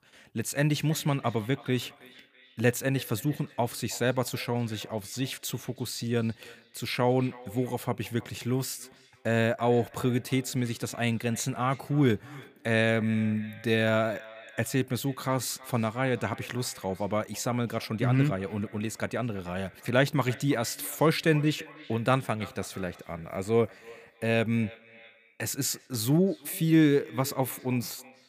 Letztendlich muss man aber wirklich letztendlich versuchen, auf sich selber zu schauen, sich auf sich zu fokussieren, zu schauen, worauf habe ich wirklich Lust. Äh, auch prioritätsmäßig das Eingrenzen. Ah, cool. Ähm, der erzählt mir so krass von einer Reihe, da habe ich Lust drauf, aber ich sammle gerade schon die mhm. andere Reihe und, und lese gerade die andere Reihe. Vielleicht mache ich die erst vollständig und dann fange ich das vielleicht an. Also ähm, es ist so viel, was auf uns